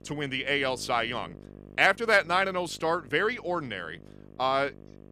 to win the AL Cy Young. After that nine zero start, very ordinary. Uh,